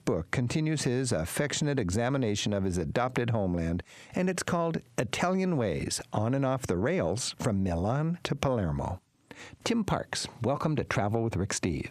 book continues his affectionate examination of his adopted homeland. And it's called Italian Ways On and Off the Rails from Milan to Palermo. Tim Parks, welcome to Travel with Rick